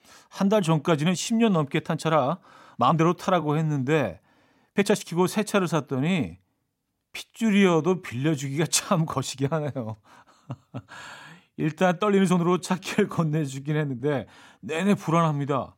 한달 전까지는 10년 넘게 탄 차라 마음대로 타라고 했는데 폐차시키고 새 차를 샀더니 핏줄이어도 빌려주기가 참 거시기하네요. 일단 떨리는 손으로 차결를 건네주긴 했는데 내내 불안합니다.